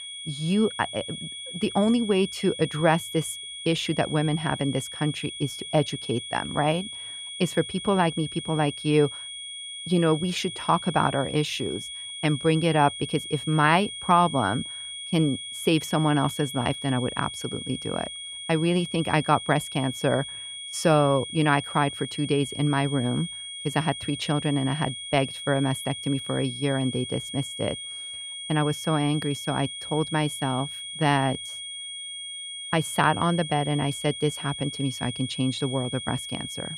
you uh, the only way to address this issue that women have in this country is to educate them right is for people like me people like you you know we should talk about our issues and bring it up because if my problem can save someone else's life then i would absolutely do it i really think i got breast cancer so you know i cried for 2 days in my room because i had three children and i had begged for a mastectomy for a year and they dismissed it and i was so angry so i told myself that i sat on the bed and i said this happened to me so i can change the world of breast cancer